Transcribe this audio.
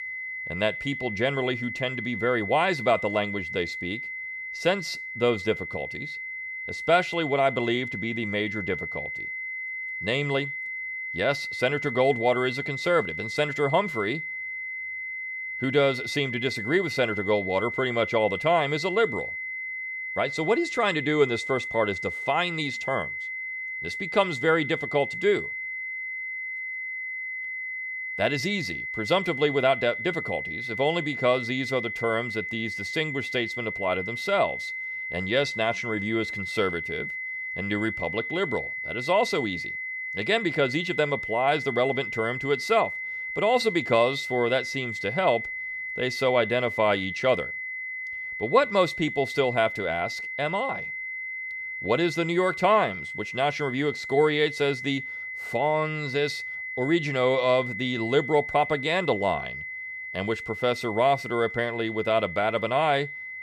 and that people generally who tend to be very wise about the language they speak. Sense those difficulties, especially what I believe to be the major difficulty. Namely, yes, Senator Goldwater is a conservative, and Senator Humphrey, who does seem to disagree with Senator Goldwater pretty much all the time, is a liberal. Right? So what he's trying to do in this first part is define these terms. This becomes very difficult to do. That is easy, presumptively without de- difficulties, if only because these are the terms that these distinguished statesmen apply to themselves. And yes, National Review is conservative, and New Republic liberal. That is also easy, again because each of them applies the relevant term to itself, but also because, for that seems to help, they so identify each other. But what most people still have to ask: Am I? What is the New York Times, which National Review excoriates as the fons? Original of the liberal propaganda line, and which Professor Rossiter apparently without a bat of an eye,